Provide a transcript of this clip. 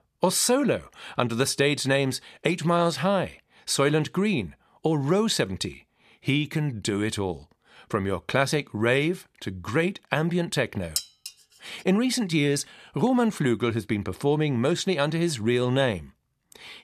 or solo under the stage names Eight Miles High, Soylent Green, or Row 70. He can do it all, from your classic rave to great ambient techno. In recent years, Roman Flügel has been performing mostly under his real name.